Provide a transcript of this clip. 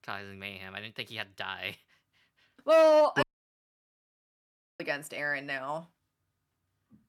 causing mayhem i didn't think he had to die well but against aaron now